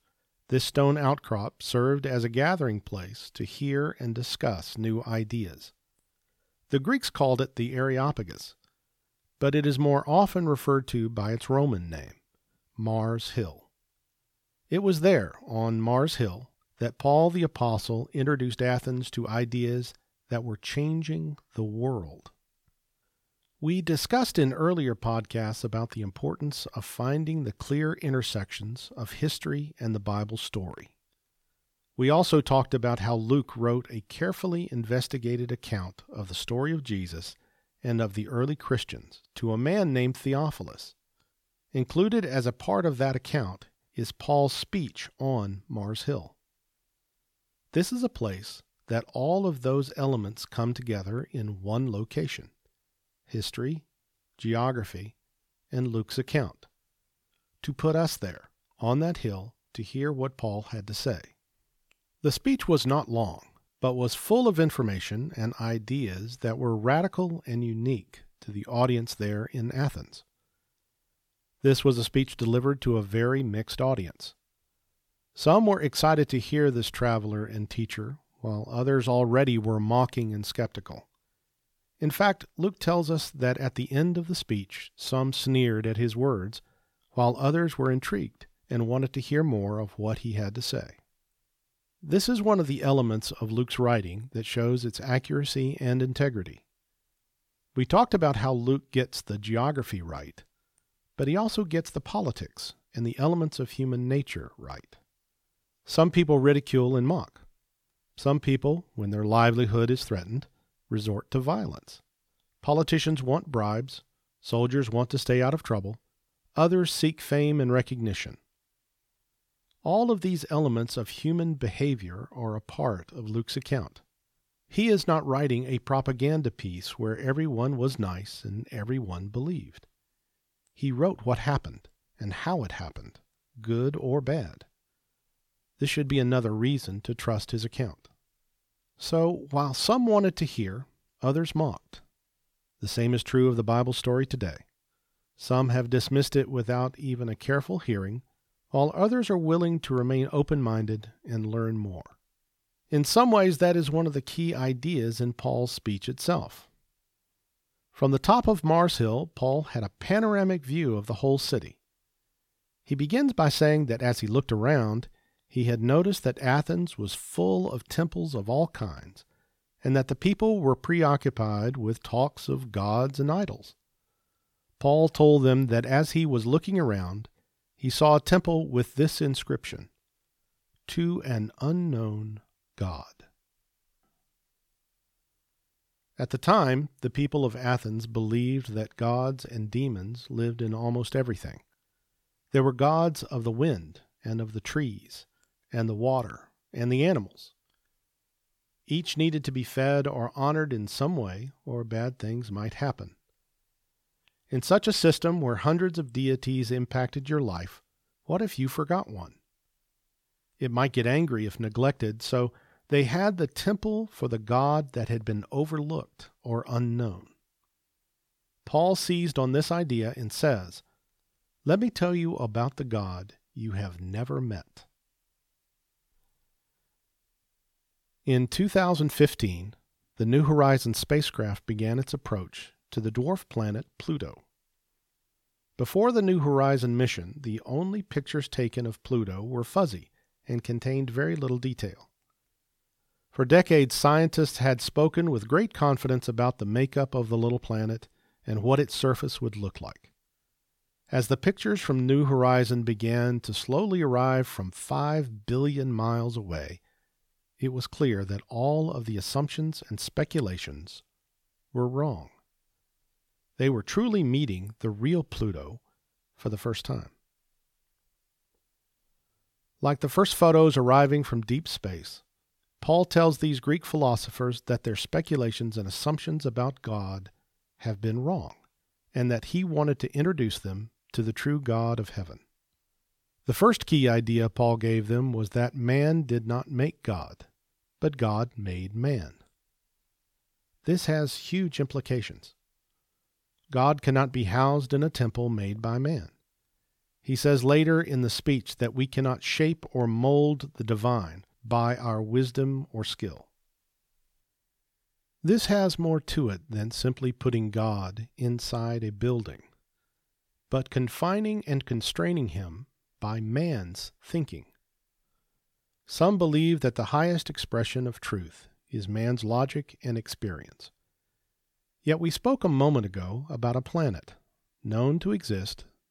this stone outcrop served as a gathering place to hear and discuss new ideas. The Greeks called it the Areopagus, but it is more often referred to by its Roman name, Mars Hill. It was there, on Mars Hill, that Paul the Apostle introduced Athens to ideas that were changing the world. We discussed in earlier podcasts about the importance of finding the clear intersections of history and the Bible story. We also talked about how Luke wrote a carefully investigated account of the story of Jesus and of the early Christians to a man named Theophilus. Included as a part of that account is Paul's speech on Mars Hill. This is a place that all of those elements come together in one location history, geography, and Luke's account to put us there on that hill to hear what Paul had to say. The speech was not long, but was full of information and ideas that were radical and unique to the audience there in Athens. This was a speech delivered to a very mixed audience. Some were excited to hear this traveler and teacher, while others already were mocking and skeptical. In fact, Luke tells us that at the end of the speech, some sneered at his words, while others were intrigued and wanted to hear more of what he had to say. This is one of the elements of Luke's writing that shows its accuracy and integrity. We talked about how Luke gets the geography right, but he also gets the politics and the elements of human nature right. Some people ridicule and mock. Some people, when their livelihood is threatened, resort to violence. Politicians want bribes. Soldiers want to stay out of trouble. Others seek fame and recognition. All of these elements of human behavior are a part of Luke's account. He is not writing a propaganda piece where everyone was nice and everyone believed. He wrote what happened and how it happened, good or bad. This should be another reason to trust his account. So, while some wanted to hear, others mocked. The same is true of the Bible story today. Some have dismissed it without even a careful hearing, while others are willing to remain open minded and learn more. In some ways, that is one of the key ideas in Paul's speech itself. From the top of Mars Hill, Paul had a panoramic view of the whole city. He begins by saying that as he looked around, he had noticed that Athens was full of temples of all kinds, and that the people were preoccupied with talks of gods and idols. Paul told them that as he was looking around, he saw a temple with this inscription To an Unknown God. At the time, the people of Athens believed that gods and demons lived in almost everything. There were gods of the wind and of the trees. And the water, and the animals. Each needed to be fed or honored in some way, or bad things might happen. In such a system where hundreds of deities impacted your life, what if you forgot one? It might get angry if neglected, so they had the temple for the God that had been overlooked or unknown. Paul seized on this idea and says, Let me tell you about the God you have never met. In 2015, the New Horizons spacecraft began its approach to the dwarf planet Pluto. Before the New Horizons mission, the only pictures taken of Pluto were fuzzy and contained very little detail. For decades, scientists had spoken with great confidence about the makeup of the little planet and what its surface would look like. As the pictures from New Horizons began to slowly arrive from five billion miles away, it was clear that all of the assumptions and speculations were wrong. They were truly meeting the real Pluto for the first time. Like the first photos arriving from deep space, Paul tells these Greek philosophers that their speculations and assumptions about God have been wrong, and that he wanted to introduce them to the true God of heaven. The first key idea Paul gave them was that man did not make God. But God made man. This has huge implications. God cannot be housed in a temple made by man. He says later in the speech that we cannot shape or mold the divine by our wisdom or skill. This has more to it than simply putting God inside a building, but confining and constraining him by man's thinking. Some believe that the highest expression of truth is man's logic and experience. Yet we spoke a moment ago about a planet known to exist